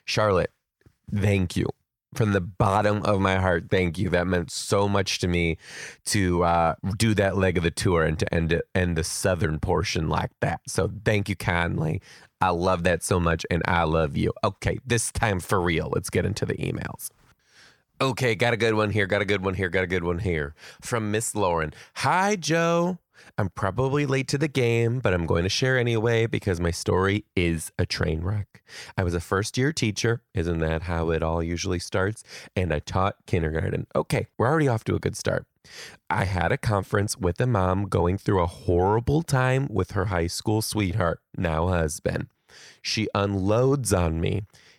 Charlotte, thank you from the bottom of my heart. Thank you. That meant so much to me to uh, do that leg of the tour and to end it and the southern portion like that. So thank you kindly. I love that so much. And I love you. Okay, this time for real. Let's get into the emails. Okay, got a good one here. Got a good one here. Got a good one here from Miss Lauren. Hi, Joe. I'm probably late to the game, but I'm going to share anyway because my story is a train wreck. I was a first year teacher. Isn't that how it all usually starts? And I taught kindergarten. Okay, we're already off to a good start. I had a conference with a mom going through a horrible time with her high school sweetheart, now husband. She unloads on me.